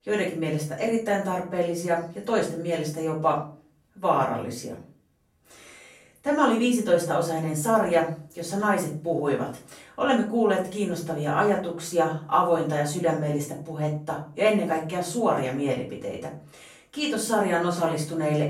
joidenkin mielestä erittäin tarpeellisia ja toisten mielestä jopa vaarallisia. Tämä oli 15-osainen sarja, jossa naiset puhuivat. Olemme kuulleet kiinnostavia ajatuksia, avointa ja sydämellistä puhetta ja ennen kaikkea suoria mielipiteitä. Kiitos sarjan osallistuneille